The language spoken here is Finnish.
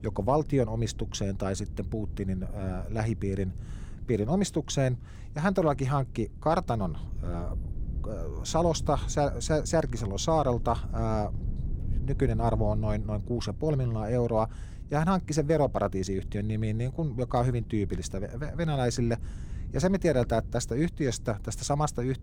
joko valtion omistukseen tai sitten Putinin lähipiirin piirin omistukseen. Ja hän todellakin hankki kartanon Salosta, saarelta Nykyinen arvo on noin, noin 6,5 miljoonaa euroa. Ja hän hankkii sen veroparatiisiyhtiön nimiin, niin joka on hyvin tyypillistä venäläisille. Ja se me tiedetään että tästä yhtiöstä, tästä samasta